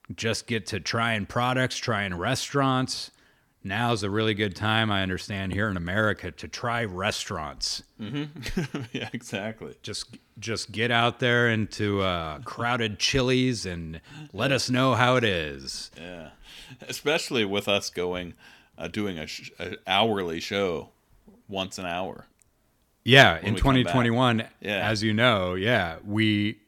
just get to trying products, trying restaurants. Now's a really good time. I understand here in America to try restaurants. Mm-hmm. yeah, exactly. Just, just get out there into uh, crowded chilies and let us know how it is. Yeah, especially with us going, uh, doing an sh- hourly show, once an hour yeah when in 2021 yeah. as you know yeah we